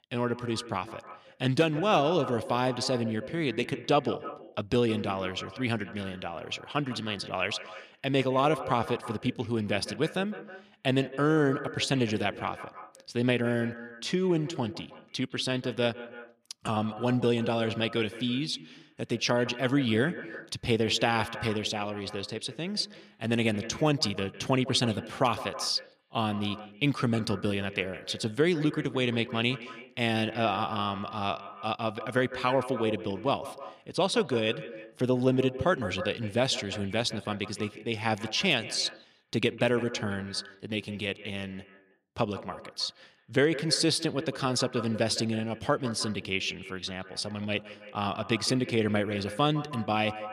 in order to produce profit. And done well over a five to seven year period, they could double a billion dollars or $300 million or hundreds of millions of dollars and make a lot of profit for the people who invested with them and then earn a percentage of that profit. So they might earn two and 20, 2% of the. Um, One billion dollars might go to fees that they charge every year to pay their staff, to pay their salaries, those types of things. And then again, the twenty, the twenty percent of the profits on the incremental billion that they earn. So it's a very lucrative way to make money and uh, um, uh, a, a very powerful way to build wealth. It's also good for the limited partners or the investors who invest in the fund because they they have the chance to get better returns than they can get in public markets very consistent with the concept of investing in an apartment syndication for example someone might uh, a big syndicator might raise a fund and buy